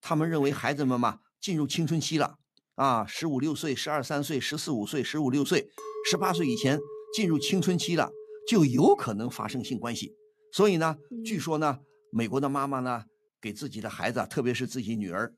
他们认为孩子们嘛，进入青春期了啊，十五六岁、十二三岁、十四五岁、十五六岁、十八岁以前进入青春期了，就有可能发生性关系。所以呢，据说呢，美国的妈妈呢，给自己的孩子，特别是自己女儿